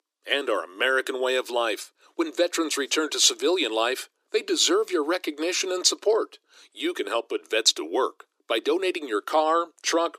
and our American way of life. When veterans return to civilian life, they deserve your recognition and support. You can help put vets to work by donating your car, truck,